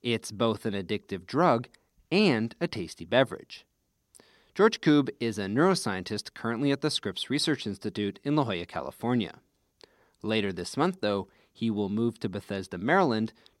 It's both an addictive drug and a tasty beverage. George Kube is a neuroscientist currently at the Scripps Research Institute in La Jolla, California. Later this month, though, he will move to Bethesda, Maryland,